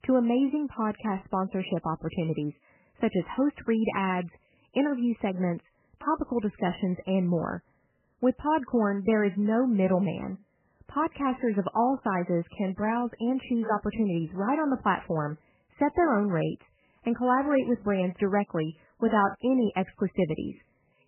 to amazing podcast sponsorship opportunities, such as host read ads, interview segments, topical discussions, and more. With Podcorn, there is no middleman. Podcasters of all sizes can browse and choose opportunities right on the platform, set their own rates, and collaborate with brands directly without any exclusivities.